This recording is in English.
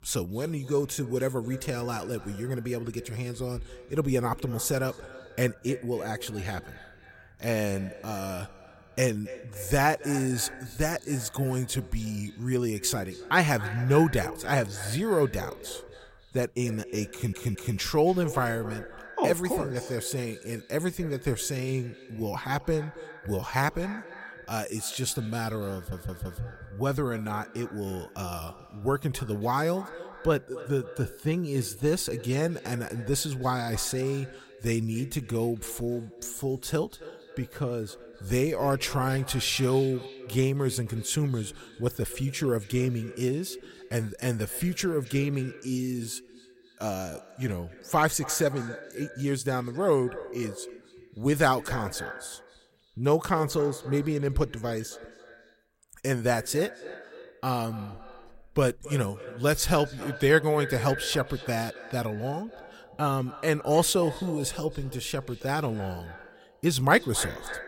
so when you go to whatever retail outlet where you're going to be able to get your hands on it'll be an optimal setup and it will actually happen and uh and that is that is going to be really exciting. I have no doubts. I have zero doubts that in a controlled environment, oh, everything that they're saying and everything that they're saying will happen will happen. Uh, it's just a matter of whether or not it will uh, work into the wild. But the the thing is this again, and this is why I say they need to go full full tilt because they are trying to show gamers and consumers what the future of gaming is. and, and the future of gaming is uh, you know, five, six, seven, eight years down the road is without consoles. No consoles, maybe an input device. And that's it. Um, but you know, let's help you. they're going to help shepherd that that along. Um, and also who is helping to shepherd that along. Is Microsoft,